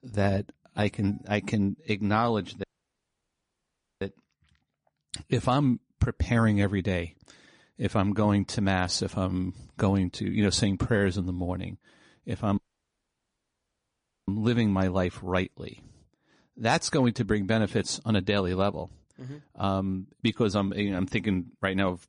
that I can I can acknowledge that if I'm preparing every day if i'm going to mass if i'm going to you know saying prayers in the morning if i'm living my life rightly that's going to bring benefits on a daily level mm-hmm. um, because i'm you know, I'm thinking right now of,